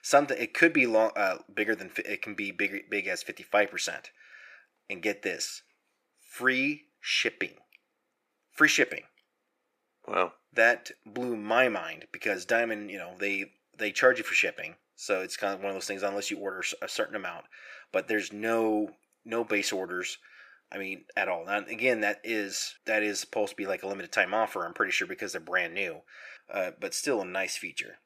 Something it could be long, uh, bigger than it can be bigger, big as fifty five percent, and get this, free shipping, free shipping. Wow, that blew my mind because diamond, you know, they they charge you for shipping, so it's kind of one of those things unless you order a certain amount. But there's no no base orders. I mean, at all. Now, again, that is that is supposed to be like a limited time offer. I'm pretty sure because they're brand new, uh, but still a nice feature.